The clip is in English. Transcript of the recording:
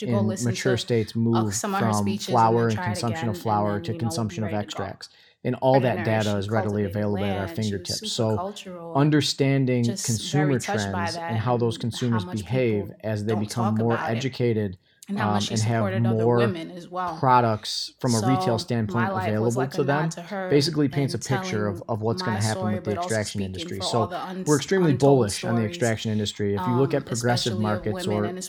in mature states move from flour and consumption of flour to consumption of extracts. And all that data is readily available at our fingertips. So, understanding consumer trends and how those consumers behave as they become more educated um, and have more. Products from a retail standpoint available to them basically paints a picture of, of what's going to happen with the extraction industry. So, we're extremely bullish on the extraction industry. If you look at progressive markets or